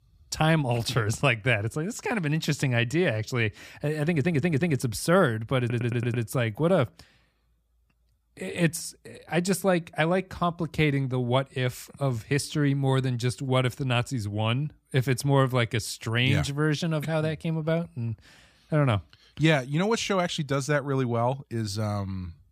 time alters like that it's like it's kind of an interesting idea actually I, I think it's absurd but it's like what a it's i just like i like complicating the what if of history more than just what if the nazis won if it's more of like a strange yeah. version of how that came about and i don't know yeah you know what show actually does that really well is um